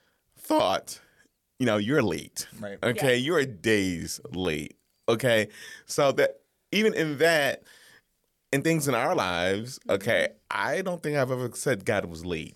thought, you know, you're late. Right. Okay. Yeah. You're days late. Okay. So that even in that, in things in our lives. Mm-hmm. Okay. I don't think I've ever said God was